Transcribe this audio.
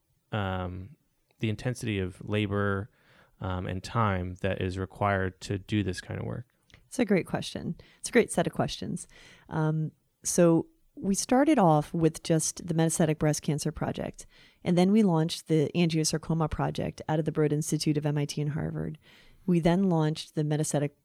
the intensity of labor um, and time that is required to do this kind of work it's a great question it's a great set of questions um, so we started off with just the metastatic breast cancer project, and then we launched the angiosarcoma project out of the Broad Institute of MIT and Harvard. We then launched the metastatic